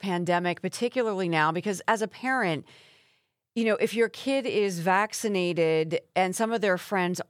particularly now, because as a parent, you know, if your kid is vaccinated and some of their friends